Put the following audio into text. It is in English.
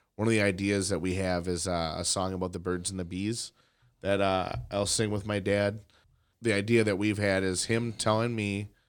One of the ideas that we have is a, a song about the birds and the bees that uh, I'll sing with my dad. The idea that we've had is him telling me